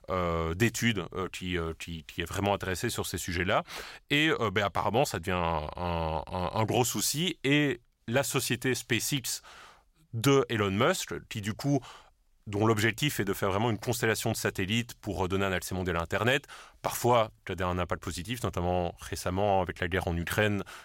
d'études euh, qui, euh, qui, qui est vraiment intéressée sur ces sujets-là. Et euh, bah, apparemment, ça devient un, un, un gros souci. Et la société SpaceX de Elon Musk, qui, du coup, dont l'objectif est de faire vraiment une constellation de satellites pour donner un accès mondial à Internet, parfois, ça a un impact positif, notamment récemment avec la guerre en Ukraine,